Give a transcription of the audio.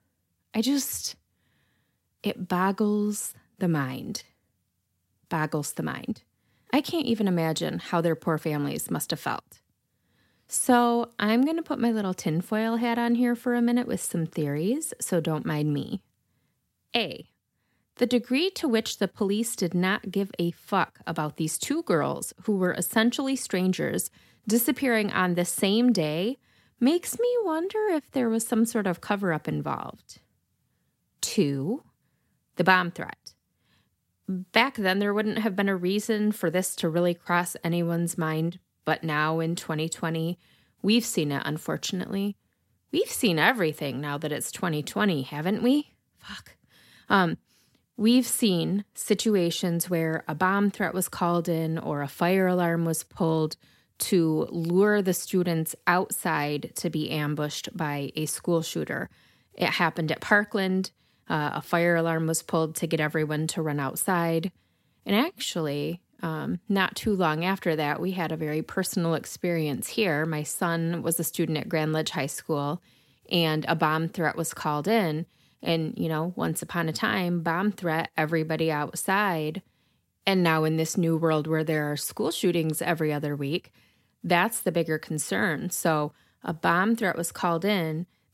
I just. It boggles the mind. Boggles the mind. I can't even imagine how their poor families must have felt. So I'm gonna put my little tinfoil hat on here for a minute with some theories, so don't mind me. A. The degree to which the police did not give a fuck about these two girls who were essentially strangers disappearing on the same day makes me wonder if there was some sort of cover up involved. Two, the bomb threat. Back then there wouldn't have been a reason for this to really cross anyone's mind, but now in 2020, we've seen it unfortunately. We've seen everything now that it's 2020, haven't we? Fuck. Um We've seen situations where a bomb threat was called in or a fire alarm was pulled to lure the students outside to be ambushed by a school shooter. It happened at Parkland. Uh, a fire alarm was pulled to get everyone to run outside. And actually, um, not too long after that, we had a very personal experience here. My son was a student at Grand Ledge High School, and a bomb threat was called in. And, you know, once upon a time, bomb threat, everybody outside. And now, in this new world where there are school shootings every other week, that's the bigger concern. So, a bomb threat was called in.